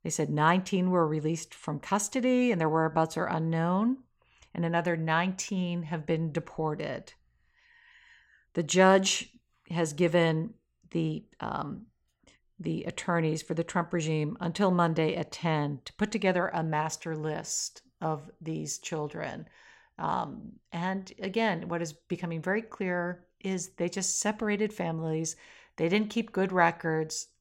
They said nineteen were released from custody, and their whereabouts are unknown, and another nineteen have been deported. The judge has given the um the attorneys for the Trump regime until Monday at ten to put together a master list. Of these children. Um, and again, what is becoming very clear is they just separated families. They didn't keep good records.